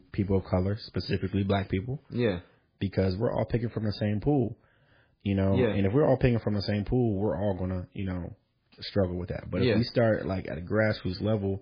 people of color, specifically black people. Yeah. Because we're all picking from the same pool, you know? Yeah. And if we're all picking from the same pool, we're all gonna, you know, struggle with that. But if yeah. we start like at a grassroots level,